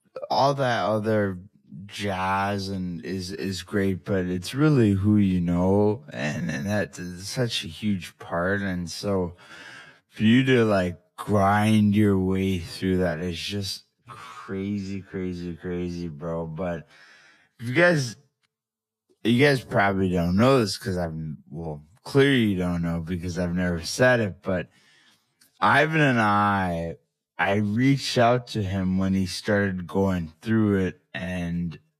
all that other jazz and is, is great, but it's really who you know and, and that is such a huge part. And so for you to like grind your way through that is just crazy, crazy, crazy, bro. But if you guys you guys probably don't know this because I'm well. Clearly, you don't know because I've never said it. But Ivan and I, I reached out to him when he started going through it, and